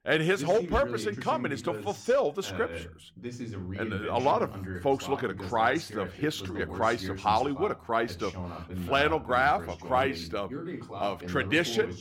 And his whole purpose in coming is to fulfill the scriptures. And a lot of folks look at a Christ of history, a Christ of Hollywood, a Christ of flannel graph, a Christ of, of tradition.